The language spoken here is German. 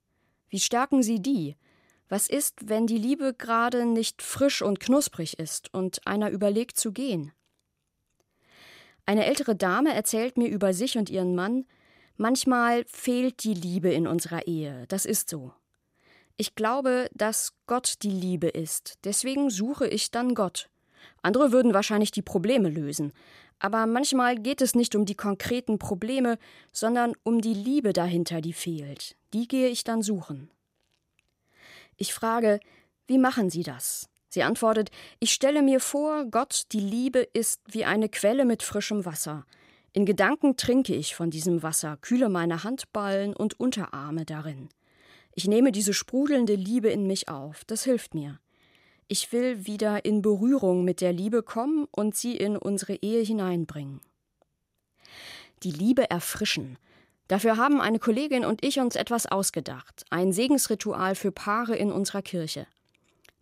Wie stärken Sie die? Was ist, wenn die Liebe gerade nicht frisch und knusprig ist und einer überlegt zu gehen? Eine ältere Dame erzählt mir über sich und ihren Mann. Manchmal fehlt die Liebe in unserer Ehe, das ist so. Ich glaube, dass Gott die Liebe ist, deswegen suche ich dann Gott. Andere würden wahrscheinlich die Probleme lösen, aber manchmal geht es nicht um die konkreten Probleme, sondern um die Liebe dahinter, die fehlt, die gehe ich dann suchen. Ich frage, wie machen Sie das? Sie antwortet, ich stelle mir vor, Gott die Liebe ist wie eine Quelle mit frischem Wasser. In Gedanken trinke ich von diesem Wasser, kühle meine Handballen und Unterarme darin. Ich nehme diese sprudelnde Liebe in mich auf. Das hilft mir. Ich will wieder in Berührung mit der Liebe kommen und sie in unsere Ehe hineinbringen. Die Liebe erfrischen. Dafür haben eine Kollegin und ich uns etwas ausgedacht. Ein Segensritual für Paare in unserer Kirche.